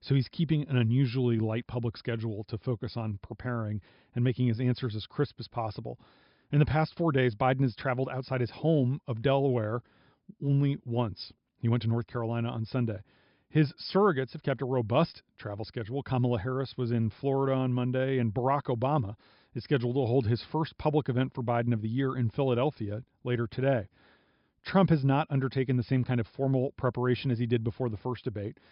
So he's keeping an unusually light public schedule to focus on preparing and making his answers as crisp as possible. In the past four days, Biden has traveled outside his home of Delaware only once. He went to North Carolina on Sunday. His surrogates have kept a robust travel schedule. Kamala Harris was in Florida on Monday, and Barack Obama. Is scheduled to hold his first public event for Biden of the year in Philadelphia later today. Trump has not undertaken the same kind of formal preparation as he did before the first debate.